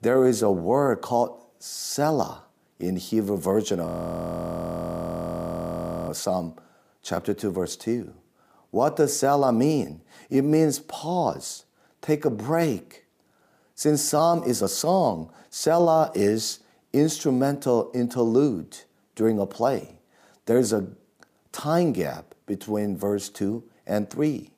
there is a word called "sela" in hebrew version of psalm chapter 2 verse 2 what does selah mean it means pause take a break since psalm is a song selah is instrumental interlude during a play there's a time gap between verse 2 and 3